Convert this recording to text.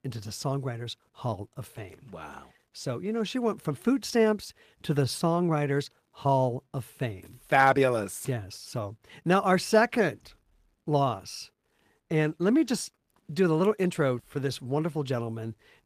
into the Songwriters Hall of Fame. Wow. So, you know, she went from food stamps to the Songwriters Hall of Fame. Fabulous. Yes. So, now our second loss, and let me just. Do the little intro for this wonderful gentleman